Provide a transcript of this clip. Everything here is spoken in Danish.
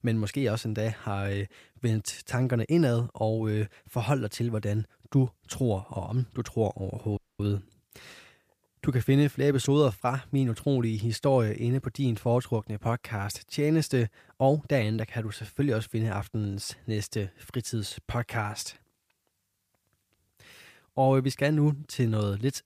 men måske også en dag har øh, vendt tankerne indad og øh, forholder til, hvordan du tror, og om du tror overhovedet. Du kan finde flere episoder fra Min Utrolige Historie inde på din foretrukne podcast Tjeneste, og derinde der kan du selvfølgelig også finde aftenens næste fritidspodcast. Og vi skal nu til noget lidt